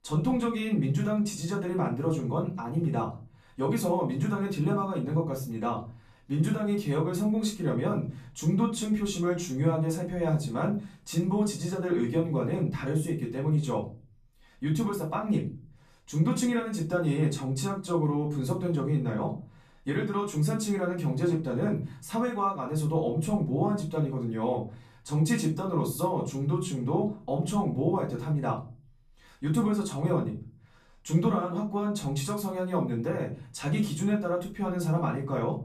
전통적인 민주당 지지자들이 만들어준 건 아닙니다. 여기서 민주당의 딜레마가 있는 것 같습니다. 민주당이 개혁을 성공시키려면 중도층 표심을 중요하게 살펴야 하지만 진보 지지자들 의견과는 다를 수 있기 때문이죠. 유튜브에서 빵님. 중도층이라는 집단이 정치학적으로 분석된 적이 있나요? 예를 들어 중산층이라는 경제 집단은 사회과학 안에서도 엄청 모호한 집단이거든요. 정치 집단으로서 중도층도 엄청 모호할 듯 합니다. 유튜브에서 정회원님. 중도란 확고한 정치적 성향이 없는데 자기 기준에 따라 투표하는 사람 아닐까요?